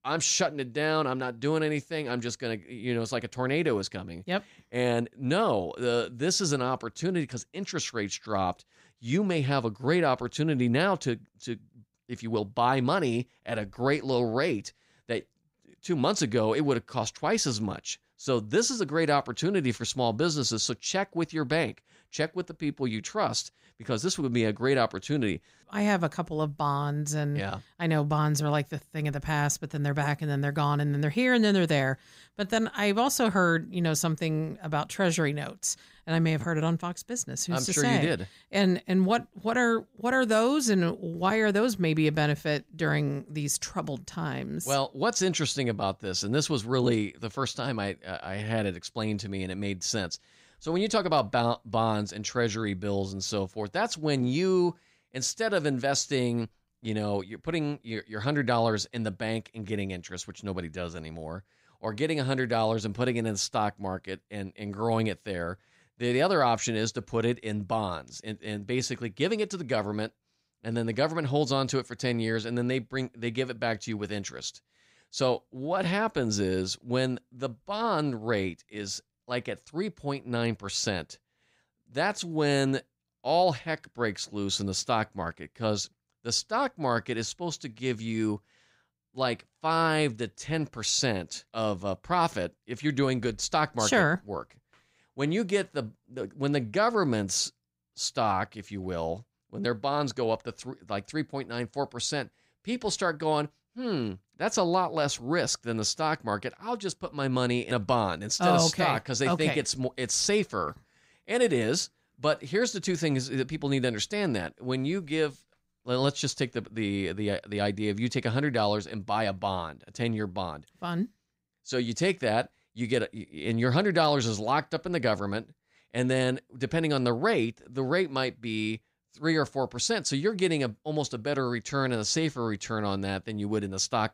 "I'm shutting it down. I'm not doing anything. I'm just gonna, you know, it's like a tornado is coming." Yep. And no, the, this is an opportunity because interest rates dropped. You may have a great opportunity now to to. If you will, buy money at a great low rate that two months ago it would have cost twice as much. So this is a great opportunity for small businesses. So check with your bank. Check with the people you trust because this would be a great opportunity. I have a couple of bonds and yeah. I know bonds are like the thing of the past, but then they're back and then they're gone and then they're here and then they're there. But then I've also heard, you know, something about treasury notes. And I may have heard it on Fox Business, who's I'm sure to say? you did. And and what what are what are those and why are those maybe a benefit during these troubled times? Well, what's interesting about this, and this was really the first time I I had it explained to me and it made sense. So, when you talk about bo- bonds and treasury bills and so forth, that's when you, instead of investing, you know, you're putting your, your $100 in the bank and getting interest, which nobody does anymore, or getting $100 and putting it in the stock market and, and growing it there. The, the other option is to put it in bonds and, and basically giving it to the government and then the government holds on to it for 10 years and then they bring they give it back to you with interest. So what happens is when the bond rate is like at 3.9%, that's when all heck breaks loose in the stock market cuz the stock market is supposed to give you like 5 to 10% of a profit if you're doing good stock market sure. work. When you get the, the when the government's stock if you will, when their bonds go up to 3, like three point nine four percent, people start going, "Hmm, that's a lot less risk than the stock market. I'll just put my money in a bond instead oh, of okay. stock because they okay. think it's more, it's safer." And it is, but here is the two things that people need to understand: that when you give, well, let's just take the, the the the idea of you take hundred dollars and buy a bond, a ten year bond, Fun. So you take that, you get, a, and your hundred dollars is locked up in the government, and then depending on the rate, the rate might be. 3 or 4%. So you're getting a, almost a better return and a safer return on that than you would in the stock